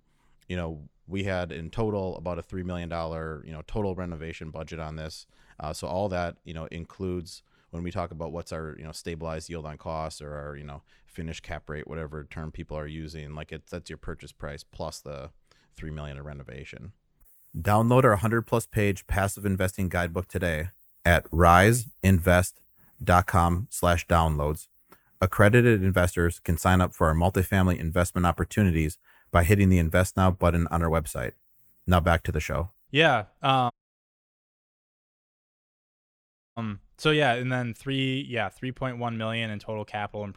you know we had in total about a three million dollar you know total renovation budget on this uh so all that you know includes when we talk about what's our you know stabilized yield on costs or our you know finished cap rate whatever term people are using like it's that's your purchase price plus the $3 million in renovation download our 100 plus page passive investing guidebook today at riseinvest.com slash downloads accredited investors can sign up for our multifamily investment opportunities by hitting the invest now button on our website now back to the show yeah um, so yeah and then three yeah three point one million in total capital